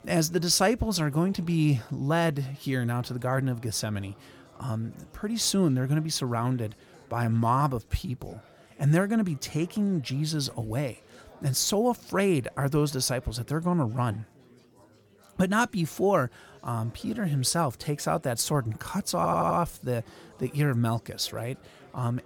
As the disciples are going to be led here now to the Garden of Gethsemane, um, pretty soon they're going to be surrounded by a mob of people. And they're going to be taking Jesus away. And so afraid are those disciples that they're going to run. But not before um, Peter himself takes out that sword and cuts off the, the ear of Malchus, right? Um,